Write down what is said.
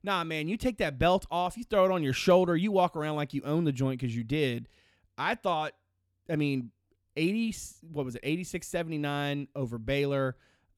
nah man you take that belt off you throw it on your shoulder you walk around like you own the joint because you did I thought I mean 80 what was it 8679 over Baylor